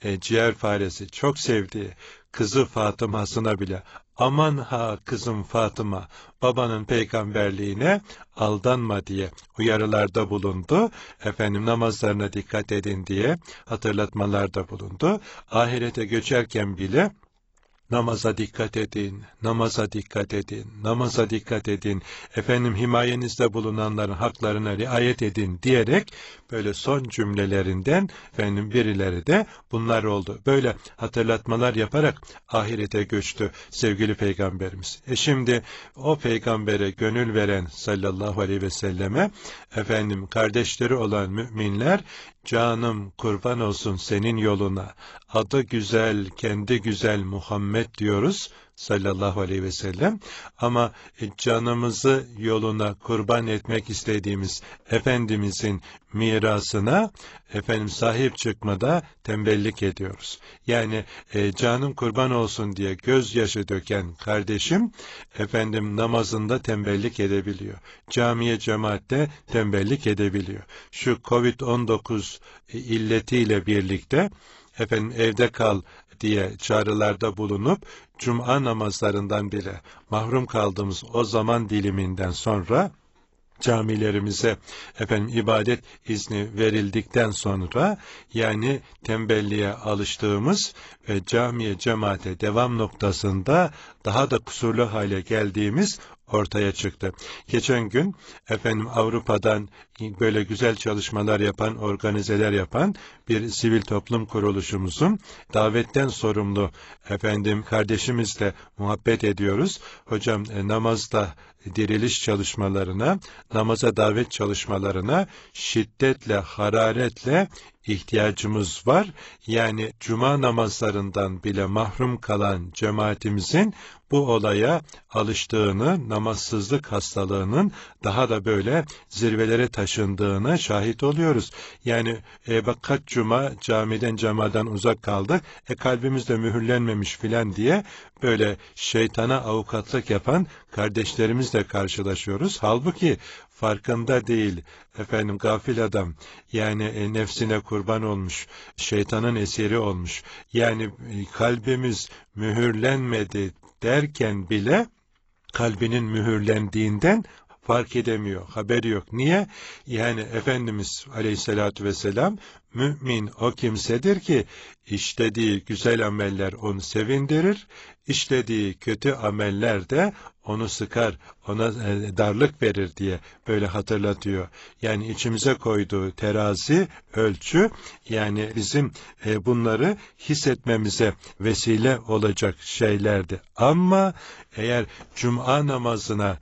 e, ciğer faresi çok sevdiği kızı Fatıma'sına bile, Aman ha kızım Fatıma babanın peygamberliğine aldanma diye uyarılarda bulundu. Efendim namazlarına dikkat edin diye hatırlatmalarda bulundu. Ahirete göçerken bile Namaza dikkat edin. Namaza dikkat edin. Namaza dikkat edin. Efendim himayenizde bulunanların haklarına riayet edin diyerek böyle son cümlelerinden benim birileri de bunlar oldu. Böyle hatırlatmalar yaparak ahirete göçtü sevgili peygamberimiz. E şimdi o peygambere gönül veren sallallahu aleyhi ve selleme efendim kardeşleri olan müminler canım kurban olsun senin yoluna. Adı güzel, kendi güzel Muhammed diyoruz sallallahu aleyhi ve sellem ama canımızı yoluna kurban etmek istediğimiz efendimizin mirasına efendim sahip çıkmada tembellik ediyoruz. Yani canım kurban olsun diye gözyaşı döken kardeşim efendim namazında tembellik edebiliyor. Camiye cemaatte tembellik edebiliyor. Şu Covid-19 illetiyle birlikte efendim evde kal diye çağrılarda bulunup cum'a namazlarından bile mahrum kaldığımız o zaman diliminden sonra camilerimize efendim ibadet izni verildikten sonra yani tembelliğe alıştığımız ve camiye cemaate devam noktasında daha da kusurlu hale geldiğimiz ortaya çıktı. Geçen gün efendim Avrupa'dan böyle güzel çalışmalar yapan, organizeler yapan bir sivil toplum kuruluşumuzun davetten sorumlu efendim kardeşimizle muhabbet ediyoruz. Hocam namazda diriliş çalışmalarına, namaza davet çalışmalarına şiddetle, hararetle ihtiyacımız var. Yani cuma namazlarından bile mahrum kalan cemaatimizin bu olaya alıştığını namazsızlık hastalığının daha da böyle zirvelere taşındığına şahit oluyoruz. Yani e bak kaç cuma camiden camadan uzak kaldık e kalbimiz de mühürlenmemiş filan diye böyle şeytana avukatlık yapan kardeşlerimizle karşılaşıyoruz. Halbuki farkında değil efendim gafil adam yani e, nefsine kurban kurban olmuş, şeytanın eseri olmuş. Yani kalbimiz mühürlenmedi derken bile kalbinin mühürlendiğinden fark edemiyor, haber yok. Niye? Yani Efendimiz aleyhissalatü vesselam mümin o kimsedir ki işlediği güzel ameller onu sevindirir, işlediği kötü ameller de onu sıkar, ona darlık verir diye böyle hatırlatıyor. Yani içimize koyduğu terazi, ölçü yani bizim bunları hissetmemize vesile olacak şeylerdi. Ama eğer cuma namazına